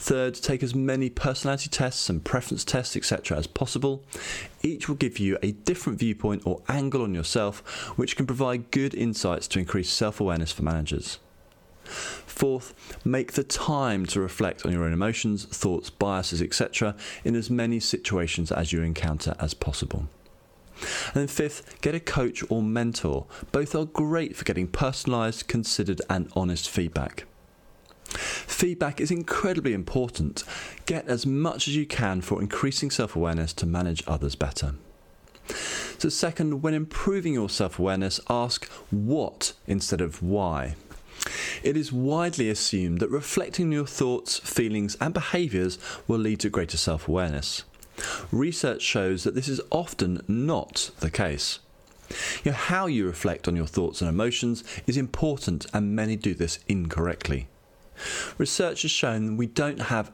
Third take as many personality tests and preference tests etc as possible each will give you a different viewpoint or angle on yourself which can provide good insights to increase self-awareness for managers fourth make the time to reflect on your own emotions thoughts biases etc in as many situations as you encounter as possible and then fifth get a coach or mentor both are great for getting personalized considered and honest feedback feedback is incredibly important get as much as you can for increasing self-awareness to manage others better. so second, when improving your self-awareness, ask what instead of why. it is widely assumed that reflecting on your thoughts, feelings and behaviours will lead to greater self-awareness. research shows that this is often not the case. You know, how you reflect on your thoughts and emotions is important and many do this incorrectly research has shown that we don't have